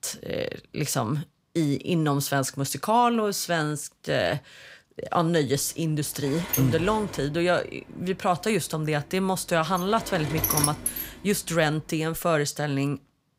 liksom, i, inom svensk musikal och svensk eh, nöjesindustri mm. under lång tid. Och jag, vi pratar just om pratar Det att det måste ha handlat väldigt mycket om att just Rent är en föreställning